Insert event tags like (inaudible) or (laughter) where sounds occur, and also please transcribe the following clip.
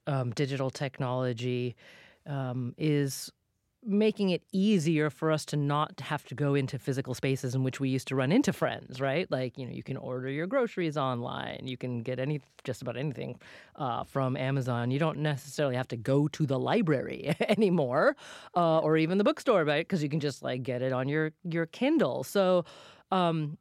um, digital technology um, is Making it easier for us to not have to go into physical spaces in which we used to run into friends, right? Like, you know, you can order your groceries online. You can get any, just about anything uh, from Amazon. You don't necessarily have to go to the library (laughs) anymore uh, or even the bookstore, right? Because you can just like get it on your, your Kindle. So, um,